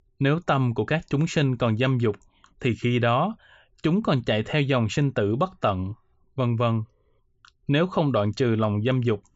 Nếu tâm của các chúng sinh còn dâm dục thì khi đó, chúng còn chạy theo dòng sinh tử bất tận, vân vân. Nếu không đoạn trừ lòng dâm dục